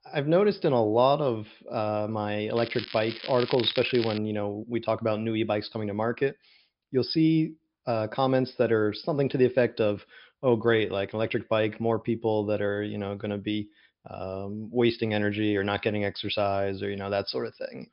i've noticed in a lot of uh, my electric bike articles especially when you know we talk about new e-bikes coming to market you'll see uh, comments that are something to the effect of oh great like electric bike more people that are you know going to be um, wasting energy or not getting exercise, or you know, that sort of thing.